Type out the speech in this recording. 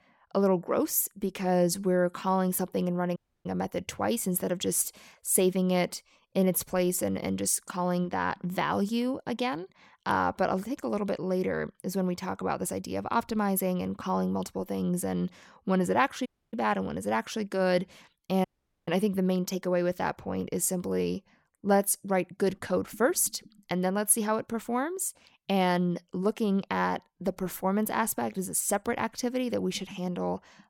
a little gross because we're calling something and running a method twice instead of just saving it in its place and, and just calling that value again. Uh, but I'll take a little bit later is when we talk about this idea of optimizing and calling multiple things and when is it actually bad and when is it actually good. And I think the main takeaway with that point is simply let's write good code first and then let's see how it performs. And looking at the performance aspect is a separate activity that we should handle